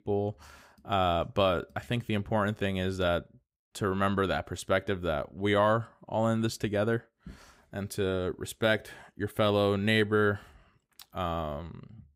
Uh, but I think the important thing is that to remember that perspective that we are all in this together and to respect your fellow neighbor um,